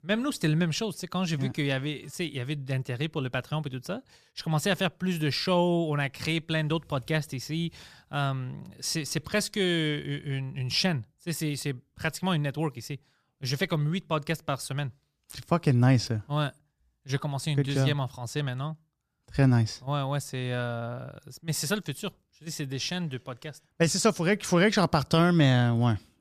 Même nous, c'était la même chose. Tu sais, quand j'ai yeah. vu qu'il y avait, il y avait d'intérêt pour le Patreon et tout ça, je commençais à faire plus de shows. On a créé plein d'autres podcasts ici. Um, c'est, c'est presque une, une chaîne. C'est, c'est pratiquement une network ici. Je fais comme huit podcasts par semaine. C'est fucking nice. Ouais. J'ai commencé une Peut-être deuxième cas. en français maintenant. Très nice. Ouais, ouais, c'est. Euh... Mais c'est ça le futur. Je dis, c'est des chaînes de podcast. Mais c'est ça. Il faudrait, qu'il faudrait que j'en parte un, mais ouais.